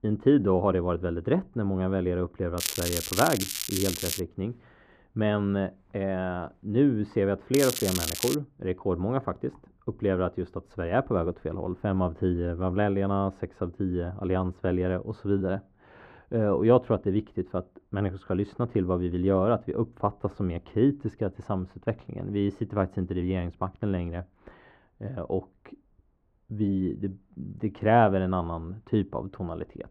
i en tid då har det varit väldigt rätt när många väljare upplever att Sverige är på väg i helt rätt riktning. Men eh, nu ser vi att fler och fler människor rekordmånga faktiskt upplever att just att Sverige är på väg åt fel håll. Fem av tio av väljarna, sex av tio alliansväljare och så vidare. Och jag tror att det är viktigt för att människor ska lyssna till vad vi vill göra, att vi uppfattas som mer kritiska till samhällsutvecklingen. Vi sitter faktiskt inte i regeringsmakten längre och vi, det, det kräver en annan typ av